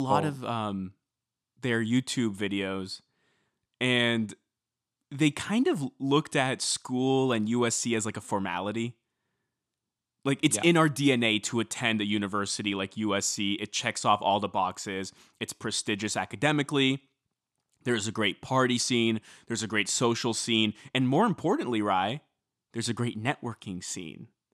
lot oh. of um, their youtube videos and they kind of looked at school and usc as like a formality like it's yeah. in our dna to attend a university like usc it checks off all the boxes it's prestigious academically there's a great party scene there's a great social scene and more importantly rye there's a great networking scene.